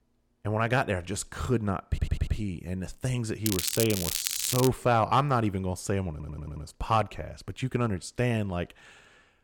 and when i got there i just could not pee and the things that he was saying were so foul i'm not even gonna say them on this podcast but you can understand like